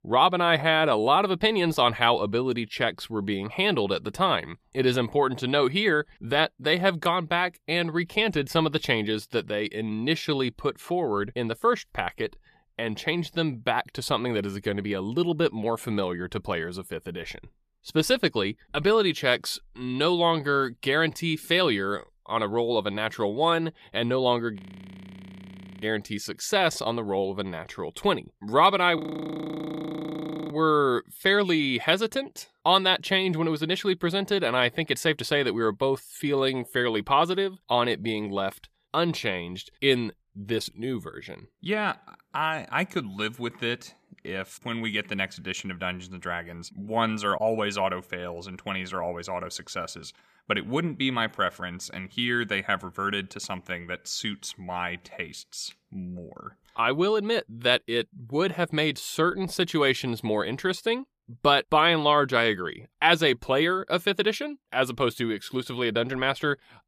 Rob and I had a lot of opinions on how ability checks were being handled at the time. It is important to note here that they have gone back and recanted some of the changes that they initially put forward in the first packet and changed them back to something that is going to be a little bit more familiar to players of 5th edition. Specifically, ability checks no longer guarantee failure on a role of a natural one and no longer guarantee success on the role of a natural 20 rob and i were fairly hesitant on that change when it was initially presented and i think it's safe to say that we were both feeling fairly positive on it being left unchanged in this new version yeah i, I could live with it if, when we get the next edition of Dungeons and Dragons, ones are always auto fails and twenties are always auto successes, but it wouldn't be my preference. And here they have reverted to something that suits my tastes more. I will admit that it would have made certain situations more interesting, but by and large, I agree. As a player of fifth edition, as opposed to exclusively a dungeon master,